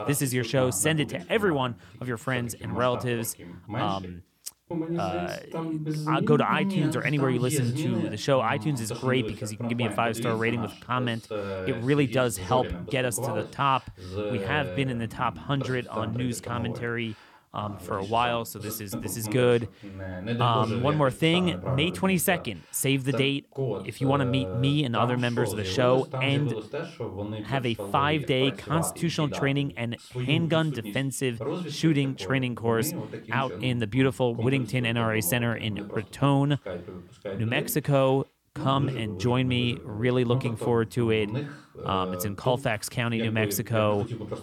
This is your show. Send it to everyone of your friends and relatives. Um, uh, go to iTunes or anywhere you listen to the show. iTunes is great because you can give me a five star rating with a comment. It really does help get us to the top. We have been in the top hundred on news commentary um, for a while, so this is this is good. Um, one more thing, May twenty second. Save the date if you want to meet me and other members of the show and have a five-day constitutional training and handgun defensive shooting training course out in the beautiful whittington nra center in raton new mexico come and join me really looking forward to it um, it's in colfax county new mexico